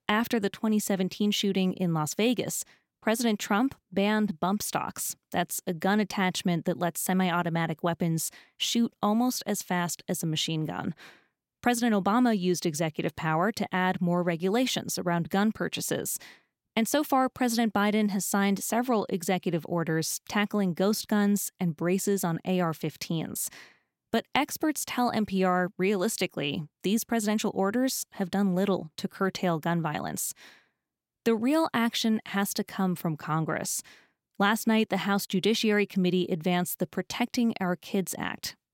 after the 2017 shooting in Las Vegas, President Trump banned bump stocks. That's a gun attachment that lets semi automatic weapons shoot almost as fast as a machine gun. President Obama used executive power to add more regulations around gun purchases. And so far, President Biden has signed several executive orders tackling ghost guns and braces on AR 15s. But experts tell NPR realistically, these presidential orders have done little to curtail gun violence. The real action has to come from Congress. Last night, the House Judiciary Committee advanced the Protecting Our Kids Act,